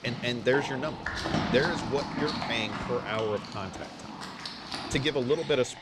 And and there's your number. There is what you're paying per hour of contact time. To give a little bit of